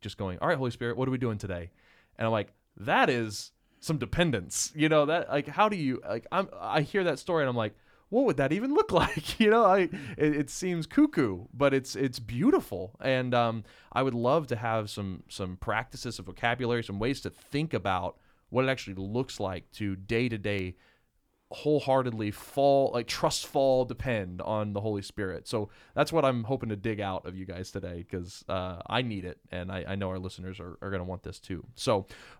just going, all right, Holy Spirit, what are we doing today? and i'm like that is some dependence you know that like how do you like i'm i hear that story and i'm like what would that even look like you know i it, it seems cuckoo but it's it's beautiful and um i would love to have some some practices of vocabulary some ways to think about what it actually looks like to day-to-day Wholeheartedly fall like trust, fall, depend on the Holy Spirit. So that's what I'm hoping to dig out of you guys today because uh, I need it and I, I know our listeners are, are going to want this too. So